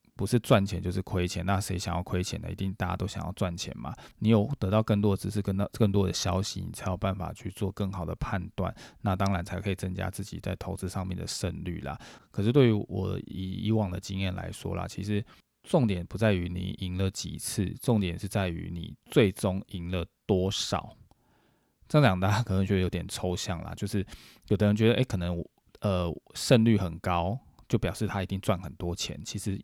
不是赚钱就是亏钱，那谁想要亏钱呢？一定大家都想要赚钱嘛。你有得到更多的知识，更到更多的消息，你才有办法去做更好的判断。那当然才可以增加自己在投资上面的胜率啦。可是对于我以以往的经验来说啦，其实。重点不在于你赢了几次，重点是在于你最终赢了多少。这两大家可能觉得有点抽象啦，就是有的人觉得，诶、欸，可能呃胜率很高，就表示他一定赚很多钱，其实